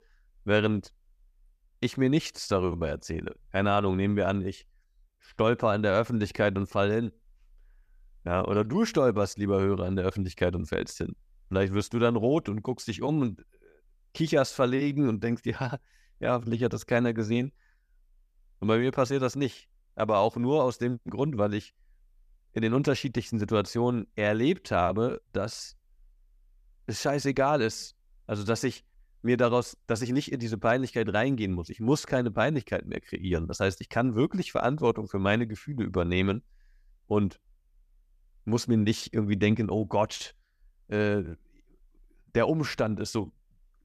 während ich mir nichts darüber erzähle. Keine Ahnung, nehmen wir an, ich stolper an der Öffentlichkeit und falle hin. Ja, oder du stolperst lieber Hörer, an der Öffentlichkeit und fällst hin. Vielleicht wirst du dann rot und guckst dich um und kicherst verlegen und denkst, ja, ja, hoffentlich hat das keiner gesehen. Und bei mir passiert das nicht. Aber auch nur aus dem Grund, weil ich In den unterschiedlichsten Situationen erlebt habe, dass es scheißegal ist. Also, dass ich mir daraus, dass ich nicht in diese Peinlichkeit reingehen muss. Ich muss keine Peinlichkeit mehr kreieren. Das heißt, ich kann wirklich Verantwortung für meine Gefühle übernehmen und muss mir nicht irgendwie denken: Oh Gott, äh, der Umstand ist so,